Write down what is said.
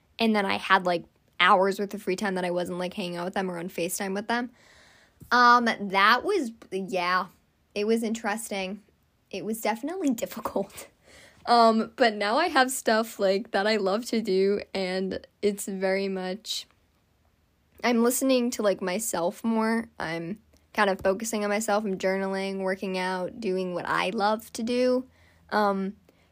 and then i had like hours with the free time that i wasn't like hanging out with them or on facetime with them um that was yeah it was interesting it was definitely difficult Um, but now I have stuff like that I love to do and it's very much I'm listening to like myself more I'm kind of focusing on myself I'm journaling working out doing what I love to do um